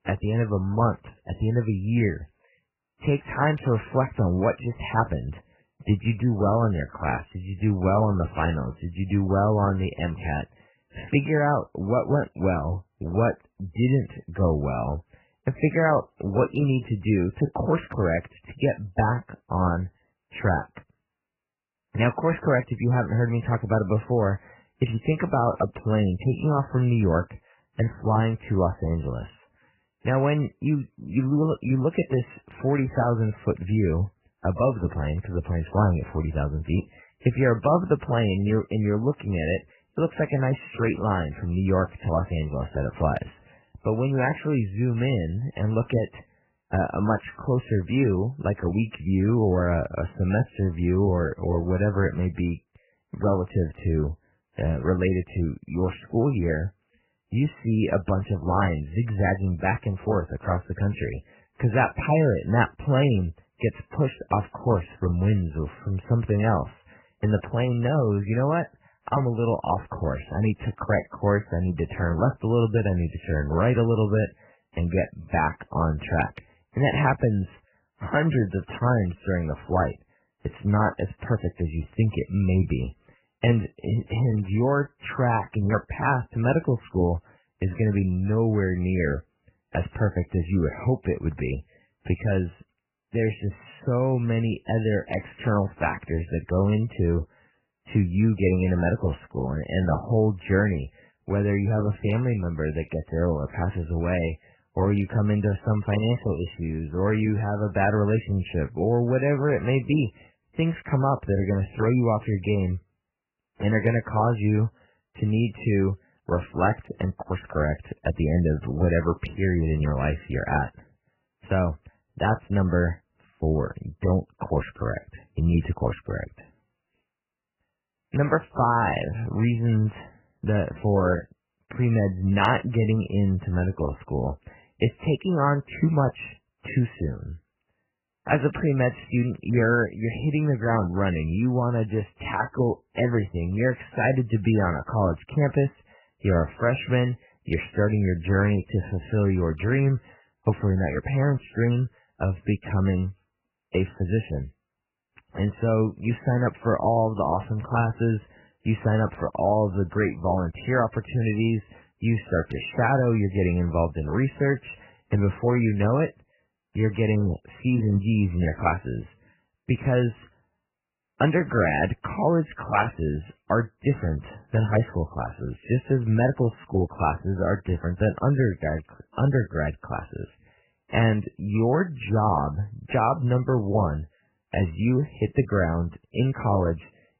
at the end of a month, at the end of a year, take time to reflect on what just happened. Did you do well in your class? Did you do well on the finals? Did you do well on the MCAT? Figure out what went well, what didn't go well, and figure out what you need to do to course correct to get back on track. Now, of course, correct if you haven't heard me talk about it before. If you think about a plane taking off from New York and flying to Los Angeles. Now, when you, you, you look at this 40,000 foot view above the plane, because the plane's flying at 40,000 feet, if you're above the plane and you're, and you're looking at it, it looks like a nice straight line from New York to Los Angeles that it flies. But when you actually zoom in and look at a much closer view like a week view or a, a semester view or or whatever it may be relative to uh, related to your school year you see a bunch of lines zigzagging back and forth across the country cuz that pilot and that plane gets pushed off course from winds or from something else and the plane knows you know what i'm a little off course i need to correct course i need to turn left a little bit i need to turn right a little bit and get back on track and that happens hundreds of times during the flight. It's not as perfect as you think it may be. And and your track and your path to medical school is gonna be nowhere near as perfect as you would hope it would be because there's just so many other external factors that go into to you getting into medical school and, and the whole journey, whether you have a family member that gets ill or passes away or you come into some financial issues or you have a bad relationship or whatever it may be things come up that are going to throw you off your game and are going to cause you to need to reflect and course correct at the end of whatever period in your life you're at so that's number 4 you don't course correct you need to course correct number 5 reasons that for Pre-med's not getting into medical school is taking on too much too soon. As a pre-med student, you're you're hitting the ground running. You want to just tackle everything. You're excited to be on a college campus. You're a freshman, you're starting your journey to fulfill your dream, hopefully, not your parents' dream, of becoming a physician. And so you sign up for all the awesome classes. You sign up for all the great volunteer opportunities. you start to shadow you're getting involved in research and before you know it, you're getting c s and d 's in your classes because undergrad college classes are different than high school classes, just as medical school classes are different than undergrad undergrad classes and your job job number one as you hit the ground in college